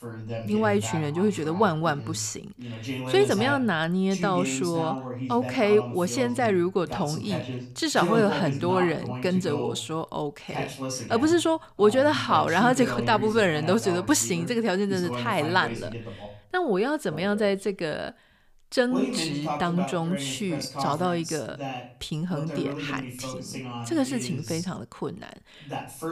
另外一群人就会觉得万万不行。所以怎么样拿捏到说 OK，我现在如果同意。至少会有很多人跟着我说 “OK”，而不是说我觉得好，然后结果大部分人都觉得不行，这个条件真的太烂了。那我要怎么样在这个争执当中去找到一个平衡点，喊停？这个事情非常的困难